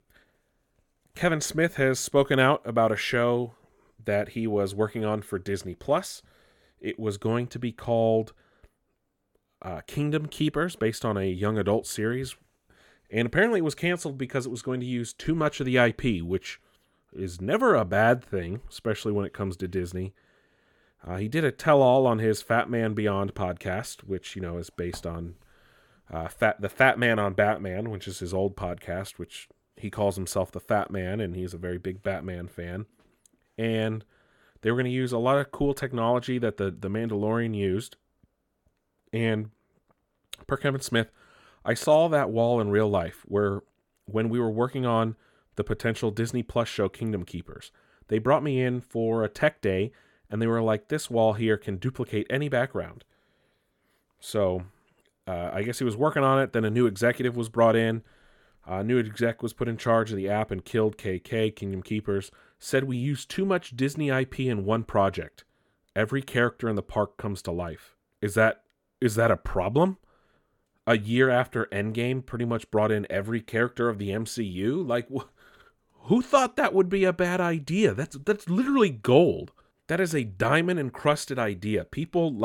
Kevin Smith has spoken out about a show that he was working on for Disney Plus. It was going to be called. Uh, Kingdom Keepers, based on a young adult series, and apparently it was canceled because it was going to use too much of the IP, which is never a bad thing, especially when it comes to Disney. Uh, he did a tell-all on his Fat Man Beyond podcast, which you know is based on uh, Fat, the Fat Man on Batman, which is his old podcast, which he calls himself the Fat Man, and he's a very big Batman fan. And they were going to use a lot of cool technology that the the Mandalorian used, and Per Kevin smith i saw that wall in real life where when we were working on the potential disney plus show kingdom keepers they brought me in for a tech day and they were like this wall here can duplicate any background so uh, i guess he was working on it then a new executive was brought in uh, a new exec was put in charge of the app and killed kk kingdom keepers said we use too much disney ip in one project every character in the park comes to life is that is that a problem a year after endgame pretty much brought in every character of the mcu like wh- who thought that would be a bad idea that's that's literally gold that is a diamond encrusted idea people